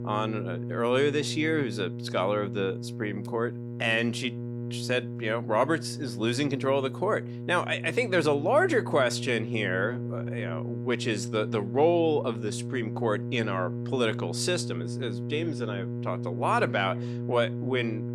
on uh, earlier this year, who's a scholar of the Supreme Court, and she. Said you know Roberts is losing control of the court now. I, I think there's a larger question here, uh, you know, which is the the role of the Supreme Court in our political system. As, as James and I have talked a lot about what when